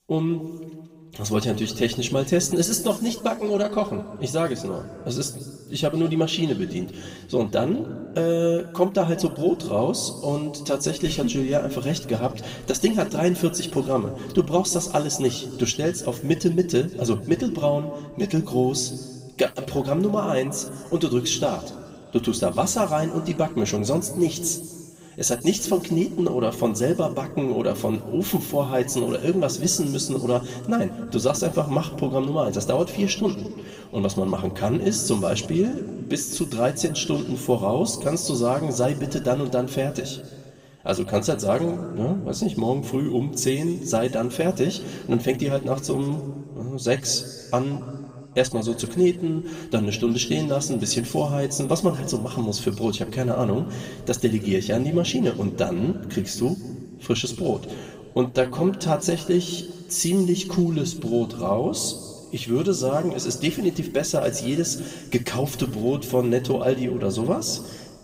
Und das wollte ich natürlich technisch mal testen. Es ist noch nicht backen oder kochen. Ich sage es nur. Es ist, ich habe nur die Maschine bedient. So und dann äh, kommt da halt so Brot raus und tatsächlich hat Julia einfach recht gehabt. Das Ding hat 43 Programme. Du brauchst das alles nicht. Du stellst auf Mitte, Mitte, also mittelbraun, mittelgroß, G- Programm Nummer 1 und du drückst Start. Du tust da Wasser rein und die Backmischung, sonst nichts. Es hat nichts von Kneten oder von selber backen oder von Ofen vorheizen oder irgendwas wissen müssen. Oder nein, du sagst einfach, mach Programm Nummer 1. Das dauert vier Stunden. Und was man machen kann, ist zum Beispiel bis zu 13 Stunden voraus, kannst du sagen, sei bitte dann und dann fertig. Also kannst halt sagen, ne, weiß nicht, morgen früh um 10, sei dann fertig. Und dann fängt die halt nachts um 6 ne, an. Erstmal so zu kneten, dann eine Stunde stehen lassen, ein bisschen vorheizen, was man halt so machen muss für Brot, ich habe keine Ahnung, das delegiere ich ja an die Maschine und dann kriegst du frisches Brot. Und da kommt tatsächlich ziemlich cooles Brot raus. Ich würde sagen, es ist definitiv besser als jedes gekaufte Brot von Netto Aldi oder sowas.